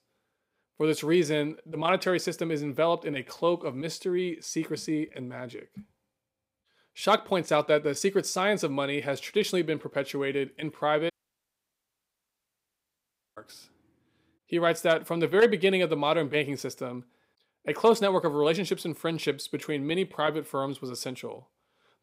For this reason, the monetary system is enveloped in a cloak of mystery, secrecy, and magic. Schock points out that the secret science of money has traditionally been perpetuated in private oligarchs. He writes that from the very beginning of the modern banking system, a close network of relationships and friendships between many private firms was essential.